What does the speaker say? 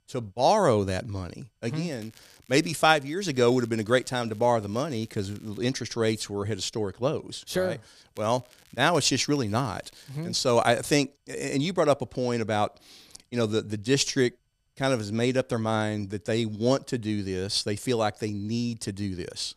to borrow that money. Again, mm-hmm. maybe five years ago would have been a great time to borrow the money because interest rates were at historic lows. Sure. Right? Well, now it's just really not. Mm-hmm. And so I think, and you brought up a point about, you know, the the district. Kind of has made up their mind that they want to do this. They feel like they need to do this.